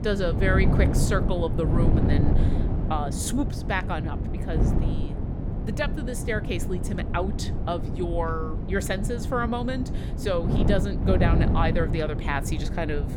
does a very quick circle of the room and then uh swoops back on up because the the depth of the staircase leads him out of your your senses for a moment. So he doesn't go down either of the other paths. He just kind of